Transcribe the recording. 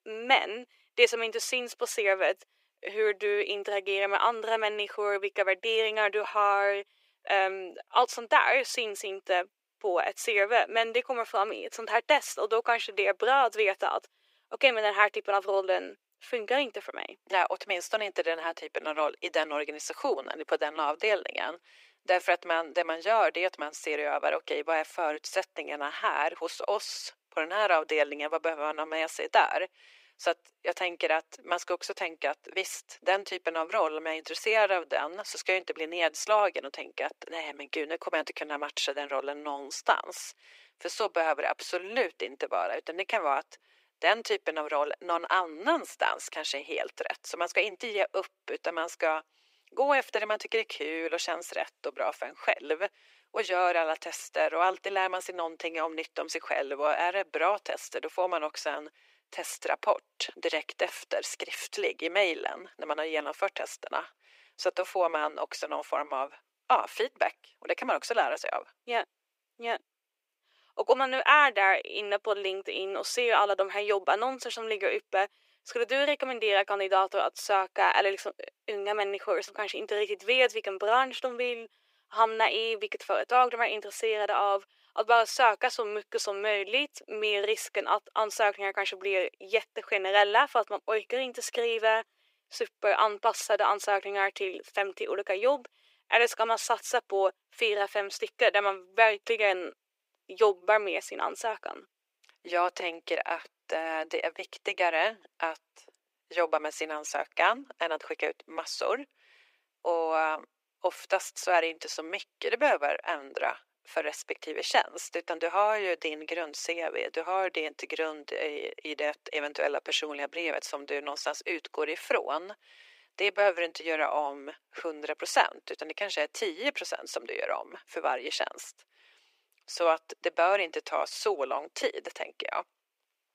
men det som inte syns på servet hur du interagerar med andra människor, vilka värderingar du har, um, allt sånt där syns inte på ett server, men det kommer fram i ett sånt här test och då kanske det är bra att veta att okej, okay, men den här typen av rollen funkar inte för mig. Ja, åtminstone inte den här typen av roll i den organisationen, på den avdelningen. Därför att man, det man gör det är att man ser över, okej, okay, vad är förutsättningarna här hos oss? På den här avdelningen, vad behöver man ha med sig där? Så att jag tänker att man ska också tänka att visst, den typen av roll, om jag är intresserad av den, så ska jag inte bli nedslagen och tänka att nej, men gud, nu kommer jag inte kunna matcha den rollen någonstans. För så behöver det absolut inte vara, utan det kan vara att den typen av roll någon annanstans kanske är helt rätt. Så man ska inte ge upp, utan man ska gå efter det man tycker är kul och känns rätt och bra för en själv och gör alla tester och alltid lär man sig någonting om nytt om sig själv. Och är det bra tester då får man också en testrapport direkt efter, skriftlig, i mejlen när man har genomfört testerna. Så att då får man också någon form av ah, feedback och det kan man också lära sig av. Ja. Yeah. Yeah. Och om man nu är där inne på LinkedIn och ser alla de här jobbannonser som ligger uppe, skulle du rekommendera kandidater att söka, eller liksom, unga människor som kanske inte riktigt vet vilken bransch de vill? hamna i vilket företag de är intresserade av. Att bara söka så mycket som möjligt med risken att ansökningar kanske blir jättegenerella för att man orkar inte skriva superanpassade ansökningar till 50 olika jobb. Eller ska man satsa på fyra, fem stycken där man verkligen jobbar med sin ansökan? Jag tänker att det är viktigare att jobba med sin ansökan än att skicka ut massor. Och... Oftast så är det inte så mycket du behöver ändra för respektive tjänst. utan Du har ju din grund-cv, du har det din grund i, i det eventuella personliga brevet som du någonstans utgår ifrån. Det behöver du inte göra om 100 utan det kanske är 10 som du gör om för varje tjänst. Så att det bör inte ta så lång tid, tänker jag.